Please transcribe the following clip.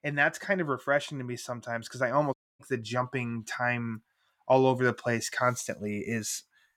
and that's kind of refreshing to me sometimes because i almost think the jumping time all over the place constantly is